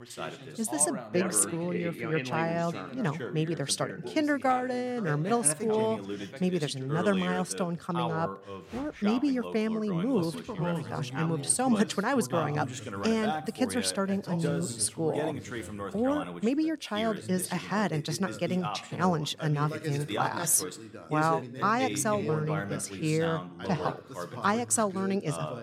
Is this a big school year for your child? You know, maybe they're starting kindergarten or middle school. Maybe there's another milestone coming up, or maybe your family moved. Oh my gosh, I moved so much when I was growing up, and the kids are starting a new school. Or maybe your child is ahead and just not getting challenged enough in class. Well, IXL Learning is here to help. IXL Learning is a